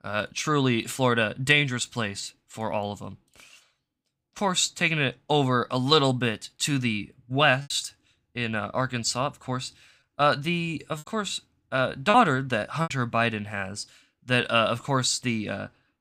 Uh, truly florida dangerous place for all of them of course taking it over a little bit to the west in uh, arkansas of course uh, the of course uh, daughter that hunter biden has that uh, of course the uh,